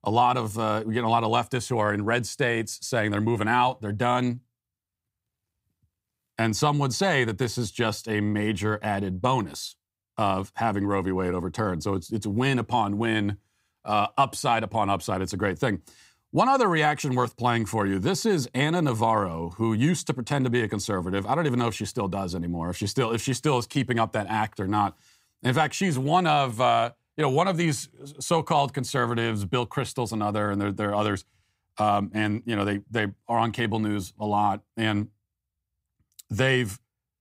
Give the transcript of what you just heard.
a lot of, uh, we get a lot of leftists who are in red states saying they're moving out, they're done. And some would say that this is just a major added bonus of having Roe v. Wade overturned. So it's it's win upon win, uh, upside upon upside. It's a great thing. One other reaction worth playing for you. This is Anna Navarro, who used to pretend to be a conservative. I don't even know if she still does anymore. If she still if she still is keeping up that act or not. In fact, she's one of uh, you know one of these so-called conservatives. Bill Kristol's another, and there there are others. Um, and you know they they are on cable news a lot and. They've